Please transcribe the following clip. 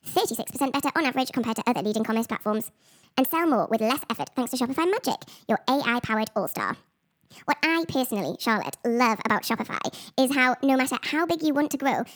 36% better on average compared to other leading commerce platforms. And sell more with less effort thanks to Shopify Magic, your AI powered all star. What I personally, Charlotte, love about Shopify is how no matter how big you want to grow,